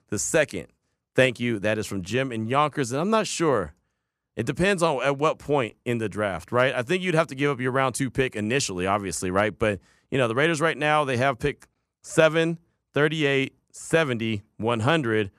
the second? Thank you. That is from Jim and Yonkers, and I'm not sure. It depends on at what point in the draft, right? I think you'd have to give up your round two pick initially, obviously, right? But, you know, the Raiders right now, they have pick seven, 38, 70, 100,